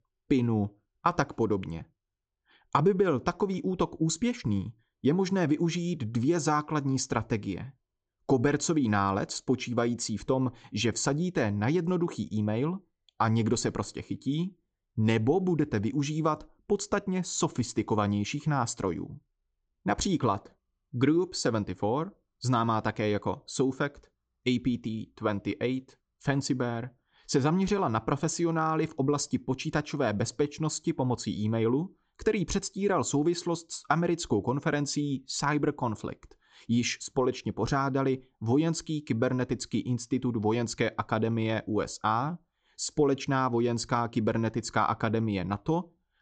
PINu, a tak podobně. Aby byl takový útok úspěšný, je možné využít dvě základní strategie. Kobercový nálec spočívající v tom, že vsadíte na jednoduchý e-mail a někdo se prostě chytí, nebo budete využívat podstatně sofistikovanějších nástrojů. Například Group 74, známá také jako Sofact, APT28, Fancy Bear, se zaměřila na profesionály v oblasti počítačové bezpečnosti pomocí e-mailu, který předstíral souvislost s americkou konferencí Cyber Conflict, již společně pořádali Vojenský kybernetický institut Vojenské akademie USA, Společná vojenská kybernetická akademie NATO